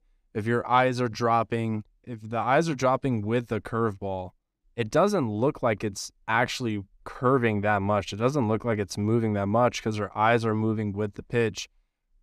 if your eyes are dropping if the eyes are dropping with the curveball it doesn't look like it's actually curving that much it doesn't look like it's moving that much because your eyes are moving with the pitch